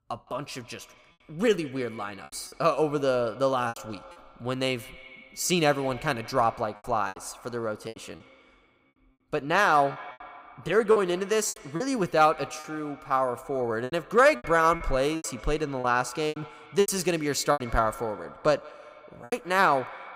a bunch of just really weird lineups uh, over the, the last week when they've seen everyone kind of drop like flies for the rotation. But now. They're going into this really without a true power forward. And if Greg Brown plays, he played in the last game, this is going to be your starting power forward. But right now,